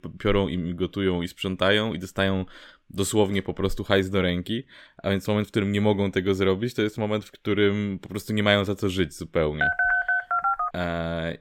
piorą im, i gotują i sprzątają i dostają dosłownie po prostu hajs do ręki, a więc moment, w którym nie mogą tego zrobić, to jest moment, w którym po prostu nie mają za co żyć zupełnie.